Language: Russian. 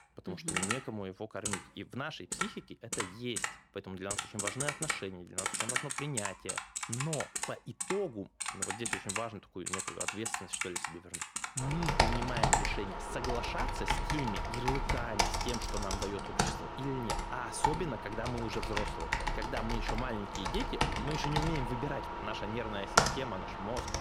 потому mm-hmm. что некому его кормить. И в нашей психике это есть. Поэтому для нас очень важны отношения, для нас очень важно принятие. Но по итогу, вот здесь очень важно такую некую ответственность, что ли, себе вернуть. Мы принимаем решение соглашаться с теми ярлыками, с тем, что нам дает общество или нет. А особенно, когда мы уже взрослые. Когда мы еще маленькие дети, мы еще не умеем выбирать. Наша нервная система, наш мозг